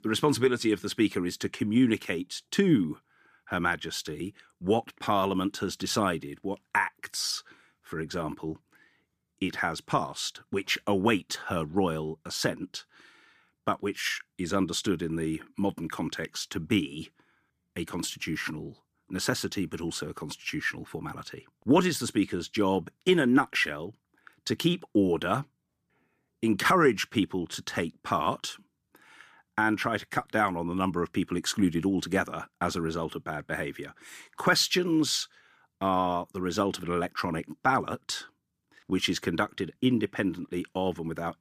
the responsibility of the Speaker is to communicate to Her Majesty what Parliament has decided, what acts, for example, it has passed, which await her royal assent, but which is understood in the modern context to be. A constitutional necessity, but also a constitutional formality. What is the Speaker's job in a nutshell? To keep order, encourage people to take part, and try to cut down on the number of people excluded altogether as a result of bad behaviour. Questions are the result of an electronic ballot, which is conducted independently of and without